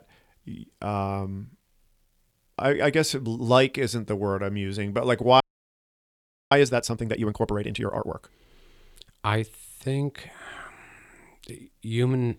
um I, I guess like isn't the word i'm using but like why is that something that you incorporate into your artwork i think the human